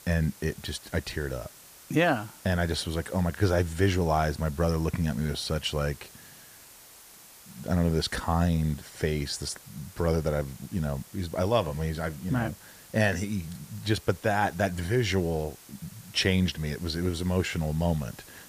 and it just I teared up. Yeah, and I just was like, oh my, because I visualized my brother looking at me with such like, I don't know, this kind face, this brother that I've you know, he's I love him. He's I you know, and he just but that that visual changed me. It was it was an emotional moment.